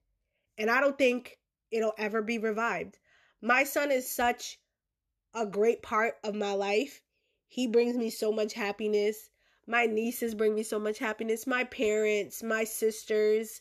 And I don't think it'll ever be revived. My son is such a great part of my life. He brings me so much happiness. My nieces bring me so much happiness. My parents, my sisters,